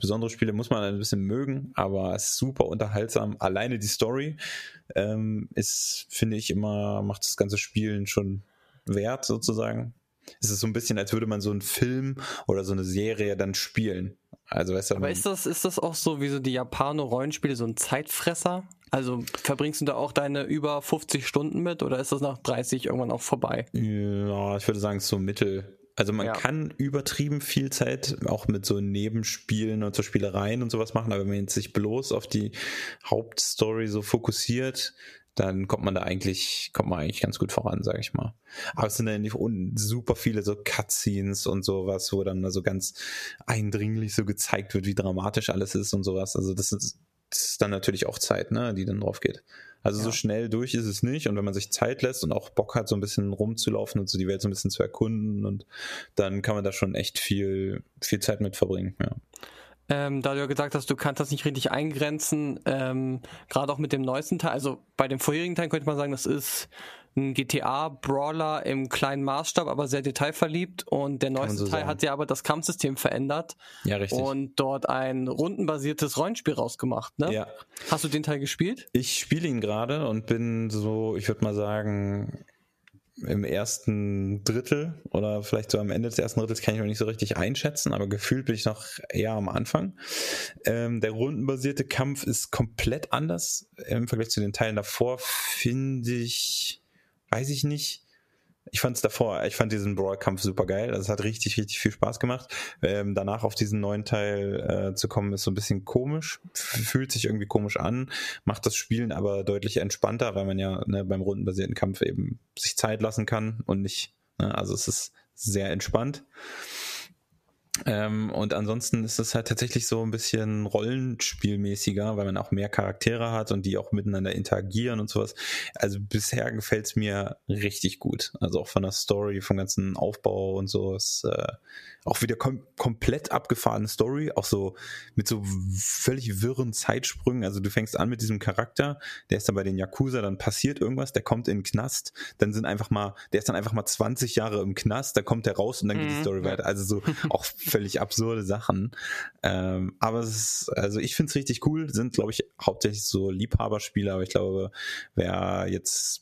Spiele. Muss man ein bisschen mögen, aber super unterhaltsam. Alleine die Story ähm, ist, finde ich immer, macht das ganze Spielen schon wert sozusagen. Es ist so ein bisschen, als würde man so einen Film oder so eine Serie dann spielen. Also weißt du. Aber ist das ist das auch so wie so die japano Rollenspiele so ein Zeitfresser? Also verbringst du da auch deine über 50 Stunden mit oder ist das nach 30 irgendwann auch vorbei? Ja, ich würde sagen so mittel. Also man ja. kann übertrieben viel Zeit auch mit so Nebenspielen und so Spielereien und sowas machen, aber wenn man sich bloß auf die Hauptstory so fokussiert. Dann kommt man da eigentlich, kommt man eigentlich ganz gut voran, sage ich mal. Aber es sind ja super viele so Cutscenes und sowas, wo dann also ganz eindringlich so gezeigt wird, wie dramatisch alles ist und sowas. Also das ist, das ist dann natürlich auch Zeit, ne, die dann drauf geht. Also ja. so schnell durch ist es nicht. Und wenn man sich Zeit lässt und auch Bock hat, so ein bisschen rumzulaufen und so die Welt so ein bisschen zu erkunden und dann kann man da schon echt viel, viel Zeit mit verbringen, ja. Ähm, da du ja gesagt hast, du kannst das nicht richtig eingrenzen, ähm, gerade auch mit dem neuesten Teil. Also bei dem vorherigen Teil könnte man sagen, das ist ein GTA-Brawler im kleinen Maßstab, aber sehr detailverliebt. Und der neueste so Teil sein. hat ja aber das Kampfsystem verändert. Ja, richtig. Und dort ein rundenbasiertes Rollenspiel rausgemacht. Ne? Ja. Hast du den Teil gespielt? Ich spiele ihn gerade und bin so, ich würde mal sagen im ersten Drittel oder vielleicht so am Ende des ersten Drittels kann ich noch nicht so richtig einschätzen, aber gefühlt bin ich noch eher am Anfang. Ähm, der rundenbasierte Kampf ist komplett anders im Vergleich zu den Teilen davor, finde ich, weiß ich nicht. Ich fand es davor, ich fand diesen Brawl-Kampf super geil. Also es hat richtig, richtig viel Spaß gemacht. Ähm, danach auf diesen neuen Teil äh, zu kommen, ist so ein bisschen komisch. F- fühlt sich irgendwie komisch an. Macht das Spielen aber deutlich entspannter, weil man ja ne, beim rundenbasierten Kampf eben sich Zeit lassen kann und nicht, ne? also es ist sehr entspannt. Ähm, und ansonsten ist es halt tatsächlich so ein bisschen rollenspielmäßiger, weil man auch mehr Charaktere hat und die auch miteinander interagieren und sowas. Also bisher gefällt es mir richtig gut. Also auch von der Story, vom ganzen Aufbau und so. Äh, auch wieder kom- komplett abgefahrene Story, auch so. Mit so völlig wirren Zeitsprüngen. Also du fängst an mit diesem Charakter, der ist dann bei den Yakuza, dann passiert irgendwas, der kommt in den Knast, dann sind einfach mal, der ist dann einfach mal 20 Jahre im Knast, da kommt der raus und dann mhm. geht die Story weiter. Also so auch völlig absurde Sachen. Ähm, aber es ist, also ich finde es richtig cool, sind, glaube ich, hauptsächlich so Liebhaberspiele, aber ich glaube, wer jetzt